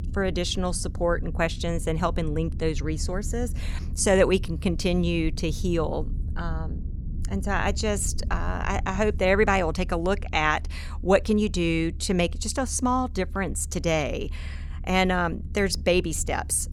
for additional support and questions and help link those resources so that we can continue to heal um, and so i just uh, i hope that everybody will take a look at what can you do to make just a small difference today and um, there's baby steps